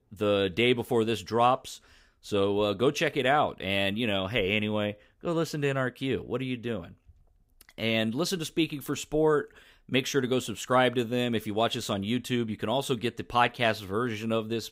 the day before this drops. So uh, go check it out. And, you know, hey, anyway, go listen to NRQ. What are you doing? And listen to Speaking for Sport. Make sure to go subscribe to them. If you watch this on YouTube, you can also get the podcast version of this,